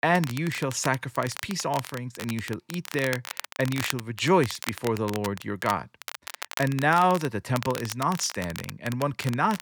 And you shall sacrifice peace offerings, and you shall eat there, and you shall rejoice before the Lord your God. And now that the temple is not standing, and one cannot